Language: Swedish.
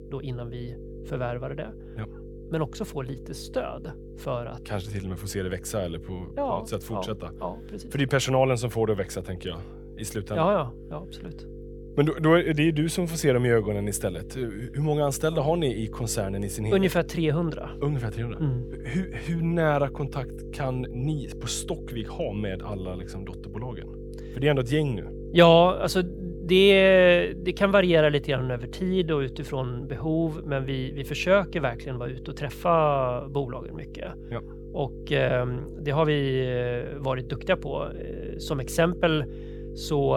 innan vi förvärvade det men också få lite stöd för att... Kanske till och med få se det växa eller på, ja, på något sätt fortsätta. Ja, ja, för det är personalen som får det att växa, tänker jag, i slutändan. Ja, ja, ja absolut. Men det är det du som får se dem i ögonen istället. Hur många anställda har ni i koncernen? i sin helhet? Ungefär 300. Ungefär 300. Mm. Hur, hur nära kontakt kan ni på Stockvik ha med alla liksom, dotterbolagen? För det är ändå ett gäng nu. Ja, alltså det, det kan variera lite grann över tid och utifrån behov, men vi, vi försöker verkligen vara ute och träffa bolagen mycket. Ja. Och eh, Det har vi varit duktiga på. Som exempel så